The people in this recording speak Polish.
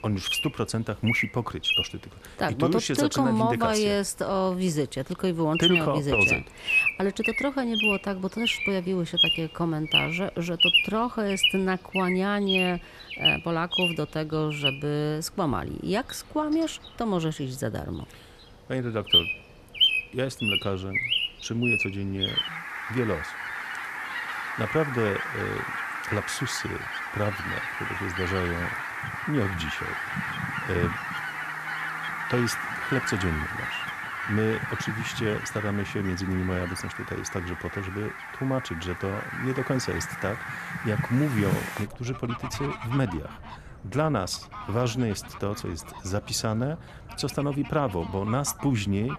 on już w 100% musi pokryć koszty tych Tak, I bo to już się tylko mowa jest o wizycie, tylko i wyłącznie tylko o wizycie. P-O-Z. Ale czy to trochę nie było tak, bo to też pojawiły się takie komentarze, że to trochę jest nakłanianie Polaków do tego, żeby skłamali. Jak skłamiesz, to możesz iść za darmo. Panie redaktor, ja jestem lekarzem, Utrzymuje codziennie wiele osób. Naprawdę y, lapsusy prawne, które się zdarzają nie od dzisiaj, y, to jest chleb codzienny nasz. My oczywiście staramy się, między innymi moja obecność tutaj jest także po to, żeby tłumaczyć, że to nie do końca jest tak, jak mówią niektórzy politycy w mediach. Dla nas ważne jest to, co jest zapisane, co stanowi prawo, bo nas później.